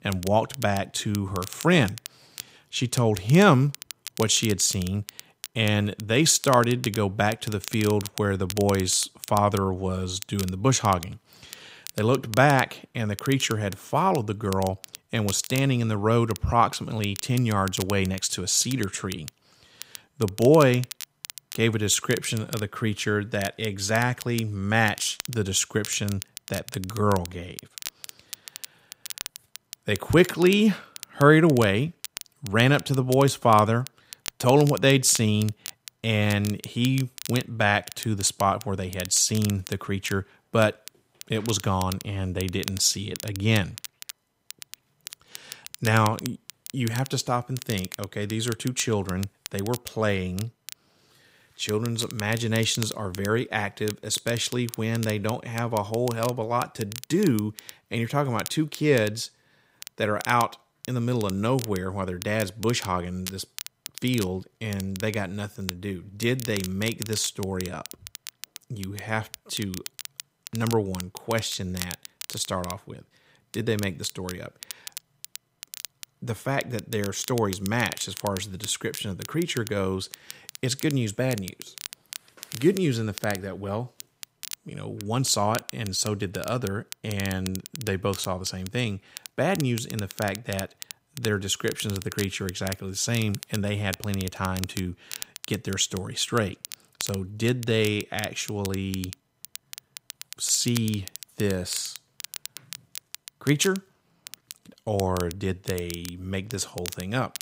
and walked back to her friend. She told him what she had seen, and they started to go back to the field where the boy's father was doing the bush hogging. They looked back, and the creature had followed the girl and was standing in the road approximately 10 yards away next to a cedar tree. The boy gave a description of the creature that exactly matched the description that the girl gave. They quickly hurried away. Ran up to the boy's father, told him what they'd seen, and he went back to the spot where they had seen the creature, but it was gone and they didn't see it again. Now you have to stop and think okay, these are two children, they were playing. Children's imaginations are very active, especially when they don't have a whole hell of a lot to do, and you're talking about two kids that are out. In the middle of nowhere, while their dad's bush hogging this field and they got nothing to do. Did they make this story up? You have to, number one, question that to start off with. Did they make the story up? The fact that their stories match as far as the description of the creature goes, it's good news, bad news. Good news in the fact that, well, you know, one saw it and so did the other, and they both saw the same thing. Bad news in the fact that. Their descriptions of the creature exactly the same, and they had plenty of time to get their story straight. So, did they actually see this creature, or did they make this whole thing up?